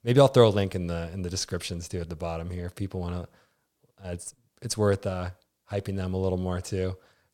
Maybe I'll throw a link in the in the descriptions too at the bottom here if people want to uh, it's it's worth uh hyping them a little more too